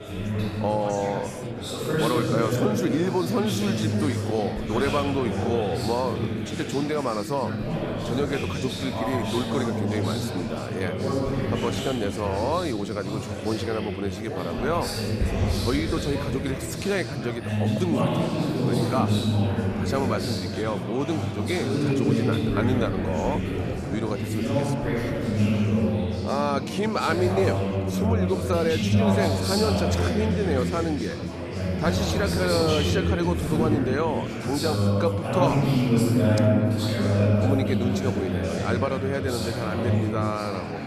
어, 그 뭐라 그럴까요? 선수, 일본 선술집도 있고, 노래방도 있고, 뭐, 진짜 좋은 데가 많아서, 저녁에도 가족들끼리 놀거리가 굉장히 많습니다. 예. 한번 시간 내서 오셔가지고, 좋은 시간 한번 보내시길바라고요 저희도 저희 가족끼리 스키장에 간 적이 없는 것 같아요. 그러니까, 다시 한번 말씀드릴게요. 모든 가족이 자주 오지는 않는, 않는다는 거 위로가 됐으면 좋겠습니다. 아 김아미 님. 27살의 취준생 4년차 참 힘드네요. 사는 게. 다시 시작하, 시작하려고 도서관인데요. 당장 바깥부터 부모님께 눈치가 보이네요. 알바라도 해야 되는데 잘안 됩니다. 라고.